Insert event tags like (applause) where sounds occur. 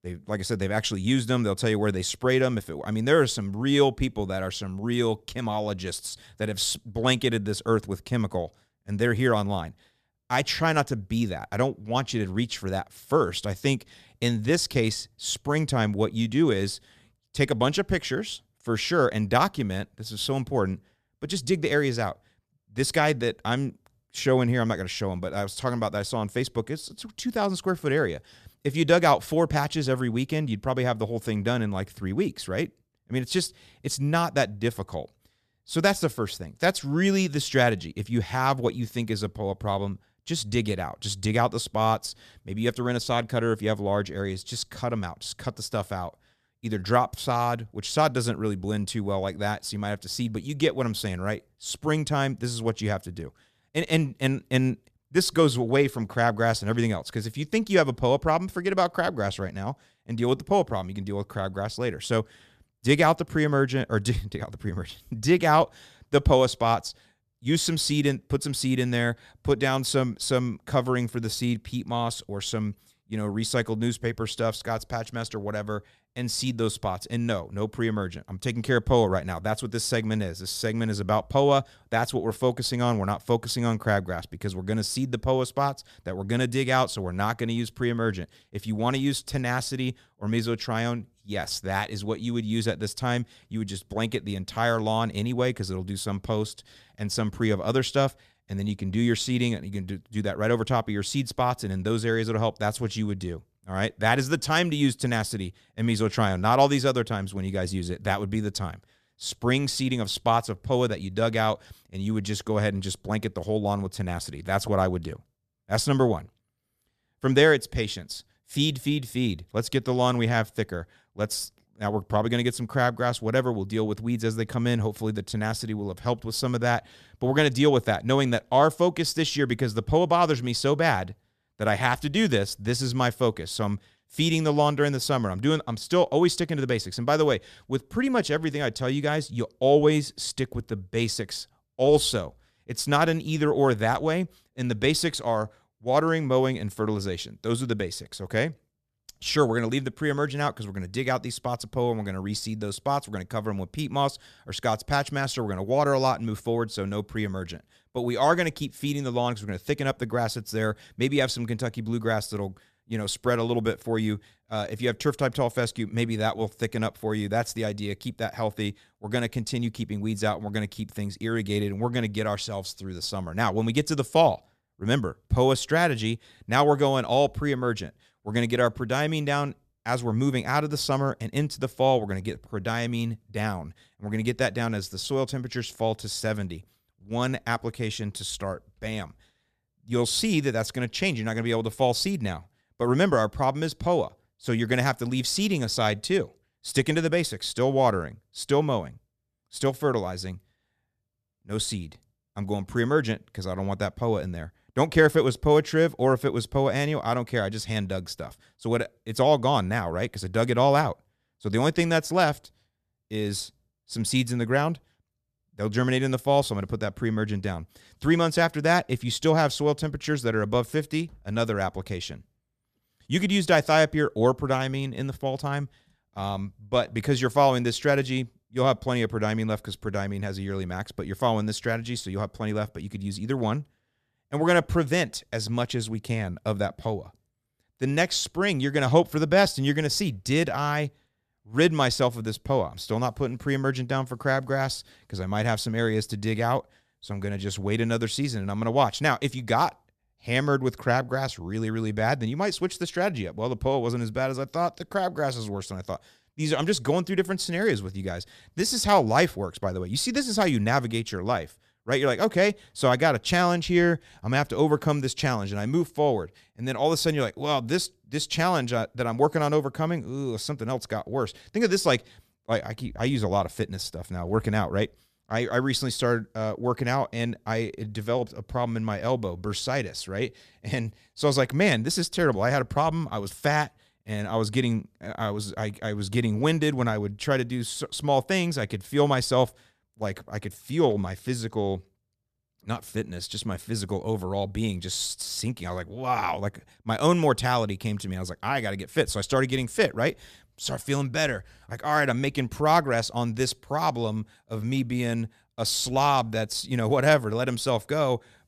like i said they've actually used them they'll tell you where they sprayed them if it were. i mean there are some real people that are some real chemologists that have blanketed this earth with chemical and they're here online i try not to be that i don't want you to reach for that first i think in this case springtime what you do is take a bunch of pictures for sure and document this is so important but just dig the areas out this guy that i'm showing here i'm not going to show him but i was talking about that i saw on facebook it's a 2000 square foot area if you dug out four patches every weekend, you'd probably have the whole thing done in like three weeks, right? I mean, it's just—it's not that difficult. So that's the first thing. That's really the strategy. If you have what you think is a pull-up problem, just dig it out. Just dig out the spots. Maybe you have to rent a sod cutter if you have large areas. Just cut them out. Just cut the stuff out. Either drop sod, which sod doesn't really blend too well like that, so you might have to seed. But you get what I'm saying, right? Springtime. This is what you have to do. And and and and this goes away from crabgrass and everything else because if you think you have a poa problem forget about crabgrass right now and deal with the poa problem you can deal with crabgrass later so dig out the pre-emergent or dig, dig out the pre-emergent (laughs) dig out the poa spots use some seed in put some seed in there put down some some covering for the seed peat moss or some you know, recycled newspaper stuff, Scott's Patchmaster, whatever, and seed those spots. And no, no pre emergent. I'm taking care of POA right now. That's what this segment is. This segment is about POA. That's what we're focusing on. We're not focusing on crabgrass because we're going to seed the POA spots that we're going to dig out. So we're not going to use pre emergent. If you want to use Tenacity or Mesotrione, yes, that is what you would use at this time. You would just blanket the entire lawn anyway because it'll do some post and some pre of other stuff. And then you can do your seeding and you can do that right over top of your seed spots. And in those areas, it'll help. That's what you would do. All right. That is the time to use Tenacity and Mesotrium. Not all these other times when you guys use it. That would be the time. Spring seeding of spots of POA that you dug out and you would just go ahead and just blanket the whole lawn with Tenacity. That's what I would do. That's number one. From there, it's patience. Feed, feed, feed. Let's get the lawn we have thicker. Let's now we're probably going to get some crabgrass whatever we'll deal with weeds as they come in hopefully the tenacity will have helped with some of that but we're going to deal with that knowing that our focus this year because the poa bothers me so bad that i have to do this this is my focus so i'm feeding the lawn during the summer i'm doing i'm still always sticking to the basics and by the way with pretty much everything i tell you guys you always stick with the basics also it's not an either or that way and the basics are watering mowing and fertilization those are the basics okay Sure, we're going to leave the pre-emergent out because we're going to dig out these spots of poa and we're going to reseed those spots. We're going to cover them with peat moss or Scott's Patchmaster. We're going to water a lot and move forward, so no pre-emergent. But we are going to keep feeding the lawn because we're going to thicken up the grass that's there. Maybe you have some Kentucky bluegrass that'll you know spread a little bit for you. Uh, if you have turf-type tall fescue, maybe that will thicken up for you. That's the idea. Keep that healthy. We're going to continue keeping weeds out and we're going to keep things irrigated and we're going to get ourselves through the summer. Now, when we get to the fall, remember poa strategy. Now we're going all pre-emergent. We're gonna get our prodiamine down as we're moving out of the summer and into the fall. We're gonna get prodiamine down. And we're gonna get that down as the soil temperatures fall to 70. One application to start. Bam. You'll see that that's gonna change. You're not gonna be able to fall seed now. But remember, our problem is POA. So you're gonna to have to leave seeding aside too. Stick into the basics, still watering, still mowing, still fertilizing. No seed. I'm going pre emergent because I don't want that POA in there. Don't care if it was Poetriv or if it was Poa Annual. I don't care. I just hand dug stuff. So what? It, it's all gone now, right? Because I dug it all out. So the only thing that's left is some seeds in the ground. They'll germinate in the fall. So I'm going to put that pre emergent down. Three months after that, if you still have soil temperatures that are above 50, another application. You could use dithiopyr or prodiamine in the fall time. Um, but because you're following this strategy, you'll have plenty of prodiamine left because prodiamine has a yearly max. But you're following this strategy. So you'll have plenty left, but you could use either one. And we're gonna prevent as much as we can of that POA. The next spring, you're gonna hope for the best and you're gonna see, did I rid myself of this POA? I'm still not putting pre-emergent down for crabgrass because I might have some areas to dig out. So I'm gonna just wait another season and I'm gonna watch. Now, if you got hammered with crabgrass really, really bad, then you might switch the strategy up. Well, the POA wasn't as bad as I thought. The crabgrass is worse than I thought. These are I'm just going through different scenarios with you guys. This is how life works, by the way. You see, this is how you navigate your life right? You're like, okay, so I got a challenge here. I'm gonna have to overcome this challenge and I move forward. And then all of a sudden you're like, well, this, this challenge that I'm working on overcoming, Ooh, something else got worse. Think of this. Like I keep, I use a lot of fitness stuff now working out. Right. I, I recently started uh, working out and I it developed a problem in my elbow bursitis. Right. And so I was like, man, this is terrible. I had a problem. I was fat and I was getting, I was, I, I was getting winded when I would try to do s- small things. I could feel myself like, I could feel my physical, not fitness, just my physical overall being just sinking. I was like, wow, like my own mortality came to me. I was like, I got to get fit. So I started getting fit, right? Start feeling better. Like, all right, I'm making progress on this problem of me being a slob that's, you know, whatever, to let himself go.